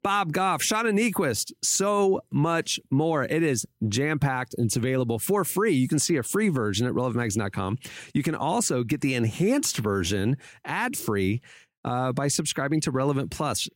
Bob Goff, Shana Nequist, so much more. It is jam-packed and it's available for free. You can see a free version at relevantmagazine.com. You can also get the enhanced version ad-free. Uh, by subscribing to Relevant Plus.